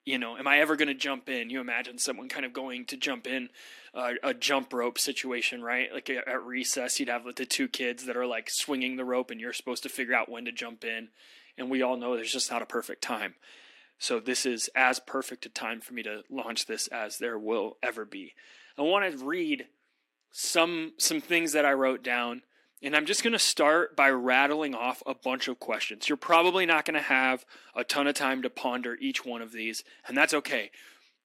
you know, am I ever going to jump in? You imagine someone kind of going to jump in a, a jump rope situation, right? Like at, at recess, you'd have like the two kids that are like swinging the rope, and you are supposed to figure out when to jump in. And we all know there is just not a perfect time. So this is as perfect a time for me to launch this as there will ever be. I want to read some some things that I wrote down. And I'm just going to start by rattling off a bunch of questions. You're probably not going to have a ton of time to ponder each one of these, and that's okay.